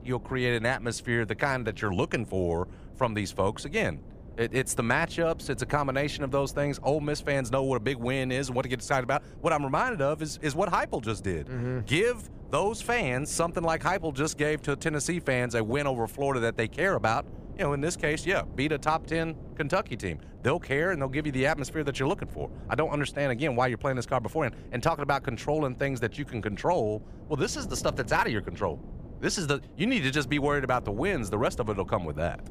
you'll create an atmosphere the kind that you're looking for from these folks again it, it's the matchups it's a combination of those things Ole miss fans know what a big win is and what to get excited about what i'm reminded of is, is what hypel just did mm-hmm. give those fans something like hypel just gave to tennessee fans a win over florida that they care about you know, in this case, yeah, beat a top-10 Kentucky team. They'll care and they'll give you the atmosphere that you're looking for. I don't understand again why you're playing this card beforehand and talking about controlling things that you can control. Well, this is the stuff that's out of your control. This is the you need to just be worried about the wins. The rest of it will come with that.